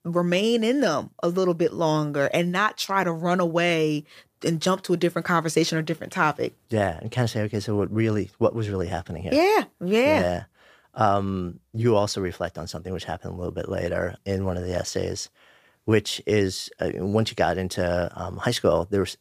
remain in them a little bit longer and not try to run away and jump to a different conversation or different topic. Yeah. And kind of say, okay, so what really what was really happening here? Yeah. Yeah. yeah. Um, you also reflect on something which happened a little bit later in one of the essays which is uh, once you got into um, high school there was